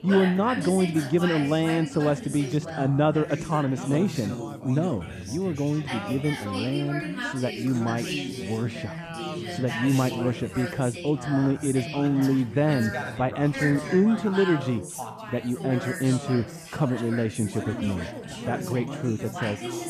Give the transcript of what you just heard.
you are not going to be given a land so as to be just another autonomous nation. No, you are going to be given a land so that you might worship. Mm-hmm. So that you might worship, because ultimately it is only then by entering into liturgy that you enter into covenant relationship with me. That great truth that says,